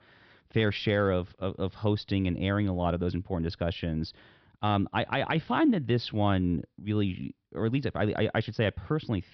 fair share of of, of hosting and airing a lot of those important discussions. Um, I, I, I find that this one really, or at least I, I, I should say, I personally